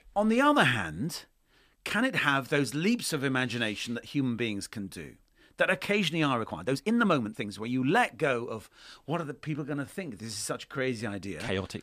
On the other hand, can it have those leaps of imagination that human beings can do, that occasionally are required, those in-the-moment things where you let go of, what are the people going to think? This is such a crazy idea.